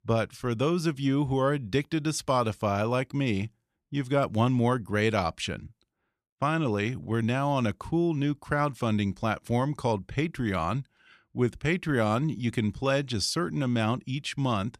But for those of you who are addicted to Spotify, like me, you've got one more great option. Finally, we're now on a cool new crowdfunding platform called Patreon. With Patreon, you can pledge a certain amount each month,